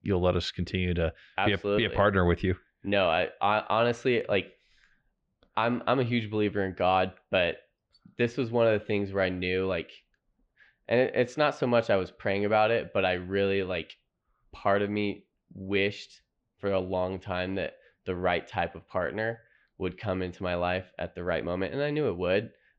you'll let us continue to Absolutely. Be, a, be a partner with you no i, I honestly like I'm, I'm a huge believer in god but this was one of the things where i knew like and it, it's not so much i was praying about it but i really like part of me wished for a long time that the right type of partner would come into my life at the right moment and I knew it would.